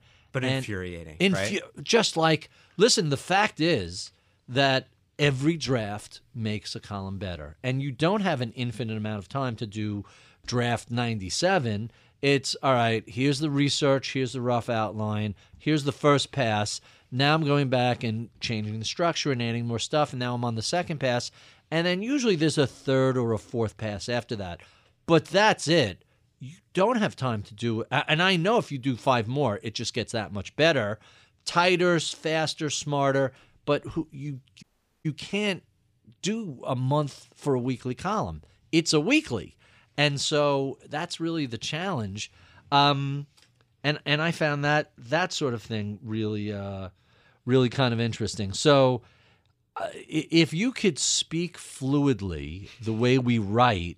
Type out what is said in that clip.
But and infuriating. And infu- right? Just like, listen, the fact is that every draft makes a column better. And you don't have an infinite amount of time to do draft 97. It's all right. Here's the research. Here's the rough outline. Here's the first pass. Now I'm going back and changing the structure and adding more stuff. And now I'm on the second pass. And then usually there's a third or a fourth pass after that. But that's it. You don't have time to do. And I know if you do five more, it just gets that much better, tighter, faster, smarter. But you you can't do a month for a weekly column. It's a weekly, and so that's really the challenge. Um and and I found that that sort of thing really uh really kind of interesting. So uh, if you could speak fluidly the way we